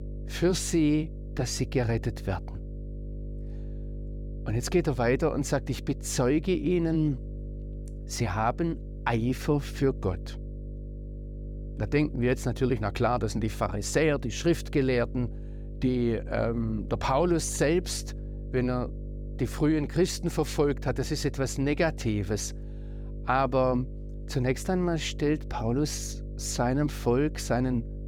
für sie, dass sie gerettet werden. Und jetzt geht er weiter und sagt: Ich bezeuge ihnen, sie haben Eifer für Gott. Da denken wir jetzt natürlich, na klar, das sind die Pharisäer, die Schriftgelehrten, die, ähm, der Paulus selbst, wenn er die frühen Christen verfolgt hat, das ist etwas Negatives. Aber zunächst einmal stellt Paulus seinem Volk, seinen